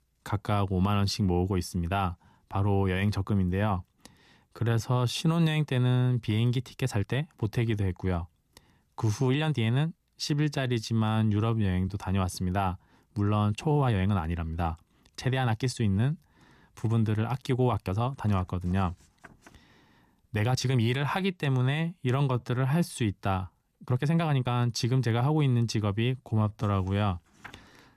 각각 5만원씩 모으고 있습니다. 바로 여행 적금인데요. 그래서 신혼여행 때는 비행기 티켓 살때 보태기도 했고요. 그후 1년 뒤에는 10일짜리지만 유럽 여행도 다녀왔습니다. 물론 초호화 여행은 아니랍니다. 최대한 아낄 수 있는 부분들을 아끼고 아껴서 다녀왔거든요. 내가 지금 이 일을 하기 때문에 이런 것들을 할수 있다 그렇게 생각하니까 지금 제가 하고 있는 직업이 고맙더라고요.